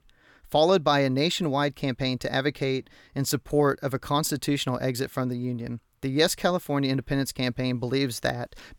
followed by a nationwide campaign to advocate in support of a constitutional exit from the Union. The Yes California Independence Campaign believes that